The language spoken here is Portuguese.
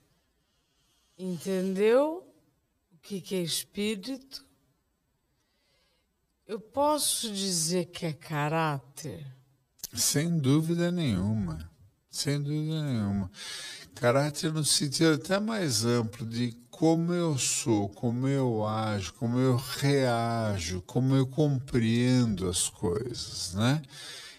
Entendeu o que é espírito? Eu posso dizer que é caráter? Sem dúvida nenhuma. Sem dúvida nenhuma. Caráter no sentido até mais amplo de como eu sou, como eu ajo, como eu reajo, como eu compreendo as coisas. né?